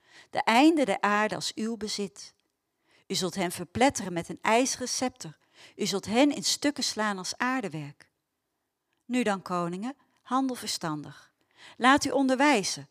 de einde der aarde als uw bezit. U zult hen verpletteren met een ijzeren scepter, u zult hen in stukken slaan als aardewerk. Nu dan, koningen, handel verstandig. Laat u onderwijzen,